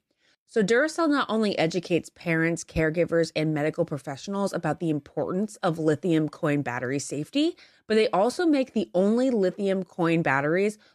So Duracell not only educates parents, caregivers, and medical professionals about the importance of lithium coin battery safety, but they also make the only lithium coin batteries